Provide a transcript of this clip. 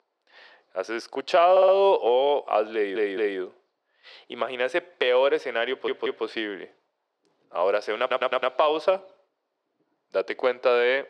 ¿Has escuchado o has leído? Imagina ese peor escenario posible. Ahora hace una pausa, date cuenta de